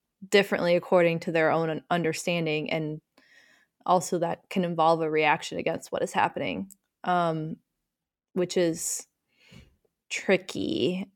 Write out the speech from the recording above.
differently according to their own understanding and also that can involve a reaction against what is happening. Um, which is Tricky,